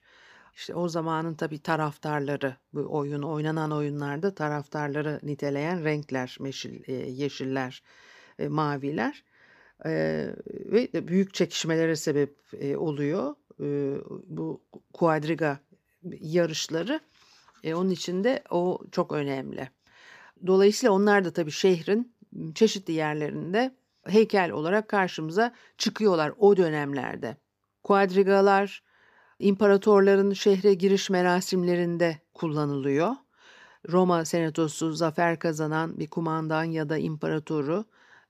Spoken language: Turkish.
İşte o zamanın tabi taraftarları bu oyun oynanan oyunlarda taraftarları niteleyen renkler meşil, yeşiller maviler ve büyük çekişmelere sebep oluyor bu kuadriga yarışları e, onun içinde o çok önemli. Dolayısıyla onlar da tabii şehrin çeşitli yerlerinde heykel olarak karşımıza çıkıyorlar o dönemlerde. Kuadrigalar imparatorların şehre giriş merasimlerinde kullanılıyor. Roma senatosu zafer kazanan bir kumandan ya da imparatoru